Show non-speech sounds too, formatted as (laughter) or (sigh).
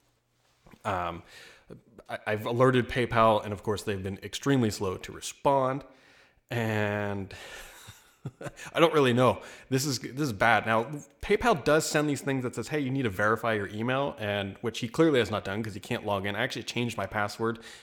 Um, I, I've alerted PayPal, and of course, they've been extremely slow to respond. And. (laughs) I don't really know. This is this is bad. Now, PayPal does send these things that says, "Hey, you need to verify your email," and which he clearly has not done because he can't log in. I actually changed my password